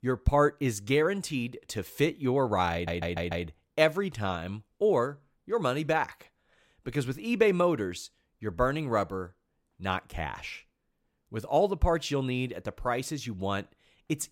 your part is guaranteed to fit your ride every time or your money back. Because with eBay Motors, you're burning rubber, not cash. With all the parts you'll need at the prices you want, it's